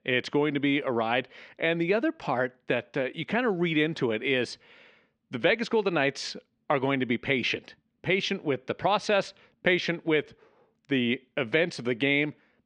it's going to be a ride and the other part that uh, you kind of read into it is the vegas golden knights are going to be patient patient with the process patient with the events of the game